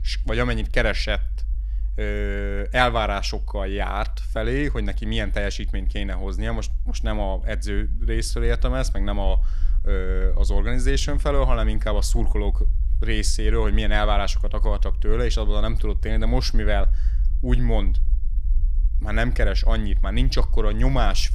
vagy amennyit keresett, elvárásokkal járt felé, hogy neki milyen teljesítményt kéne hoznia. Most, most nem a edző részről értem ezt, meg nem a az organization felől, hanem inkább a szurkolók részéről, hogy milyen elvárásokat akartak tőle, és abban nem tudott élni, de most mivel úgymond már nem keres annyit, már nincs akkor a nyomás